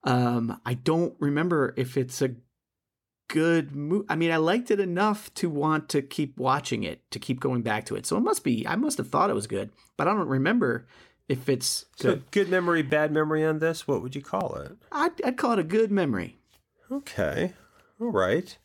I don't remember if it's a Good, mo- I mean, I liked it enough to want to keep watching it, to keep going back to it. So it must be—I must have thought it was good, but I don't remember if it's good. so good memory, bad memory on this. What would you call it? I'd, I'd call it a good memory. Okay, all right.